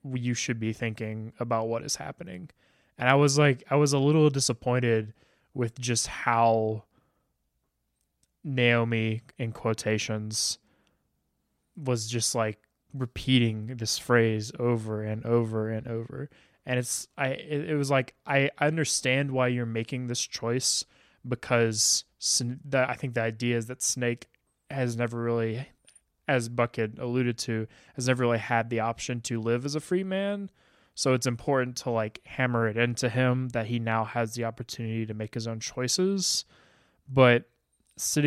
you should be thinking about what is happening. And I was like, I was a little disappointed with just how. Naomi in quotations was just like repeating this phrase over and over and over. And it's I it was like I understand why you're making this choice because I think the idea is that Snake has never really, as Bucket alluded to, has never really had the option to live as a free man. So it's important to like hammer it into him that he now has the opportunity to make his own choices. But